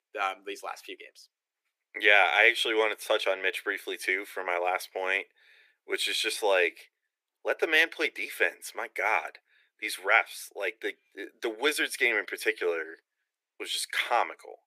um, these last few games yeah i actually want to touch on mitch briefly too for my last point which is just like let the man play defense my god these refs like the the Wizards game in particular was just comical